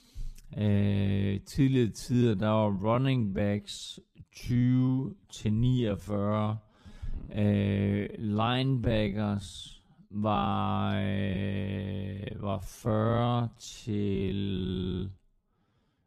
Øh, tidligere tider, der var running backs 20 til 49. Øh, linebackers var, øh, var 40 til,